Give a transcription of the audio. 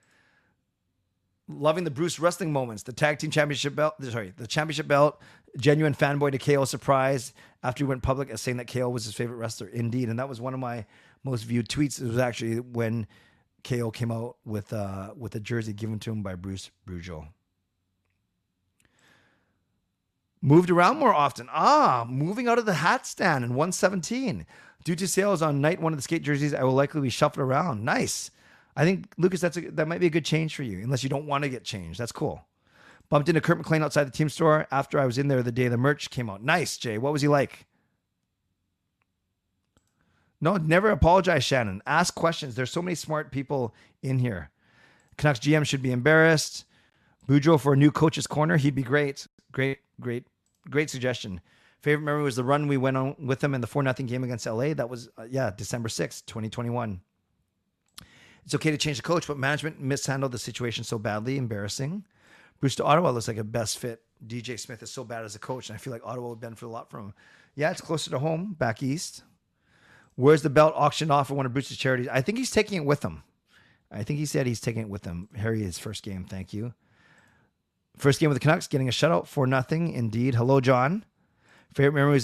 Loving the Bruce wrestling moments. The tag team championship belt. Sorry, the championship belt. Genuine fanboy to KO surprise after he went public as saying that KO was his favorite wrestler. Indeed. And that was one of my most viewed tweets. It was actually when KO came out with, uh, with a jersey given to him by Bruce Brujo. Moved around more often. Ah, moving out of the hat stand in 117 due to sales on night one of the skate jerseys i will likely be shuffled around nice i think lucas that's a that might be a good change for you unless you don't want to get changed that's cool bumped into kurt mclean outside the team store after i was in there the day the merch came out nice jay what was he like no never apologize shannon ask questions there's so many smart people in here Canucks gm should be embarrassed bujo for a new coach's corner he'd be great great great great suggestion Favorite memory was the run we went on with them in the 4-0 game against LA. That was, uh, yeah, December 6th, 2021. It's okay to change the coach, but management mishandled the situation so badly. Embarrassing. Bruce to Ottawa looks like a best fit. DJ Smith is so bad as a coach, and I feel like Ottawa would benefit a lot from him. Yeah, it's closer to home, back east. Where's the belt auctioned off for one of Bruce's charities? I think he's taking it with him. I think he said he's taking it with him. Here he is, first game. Thank you. First game with the Canucks, getting a shutout for nothing indeed. Hello, John. Favorite memory was